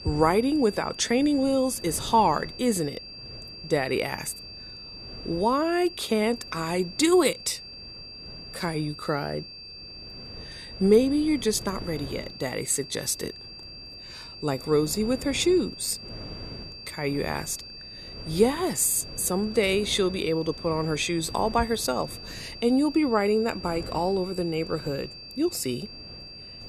Riding without training wheels is hard, isn't it? Daddy asked. Why can't I do it? Caillou cried. Maybe you're just not ready yet, Daddy suggested. Like Rosie with her shoes, Caillou asked. Yes, someday she'll be able to put on her shoes all by herself, and you'll be riding that bike all over the neighborhood. You'll see,